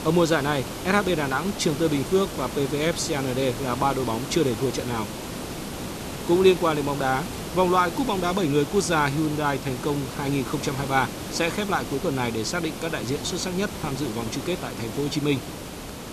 Ở mùa giải này, SHB Đà Nẵng, Trường Tư Bình Phước và PVF CND là ba đội bóng chưa để thua trận nào. Cũng liên quan đến bóng đá, Vòng loại cúp bóng đá 7 người quốc gia Hyundai thành công 2023 sẽ khép lại cuối tuần này để xác định các đại diện xuất sắc nhất tham dự vòng chung kết tại thành phố Hồ Chí Minh.